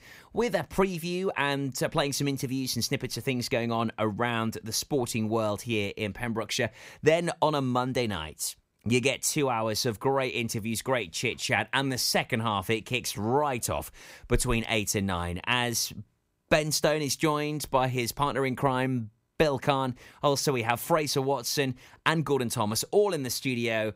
with a preview and uh, playing some interviews and snippets of things going on around the sporting world here in Pembrokeshire. Then on a Monday night, you get two hours of great interviews, great chit chat, and the second half, it kicks right off between 8 and 9, as Ben Stone is joined by his partner in crime. Bill Khan. Also, we have Fraser Watson and Gordon Thomas all in the studio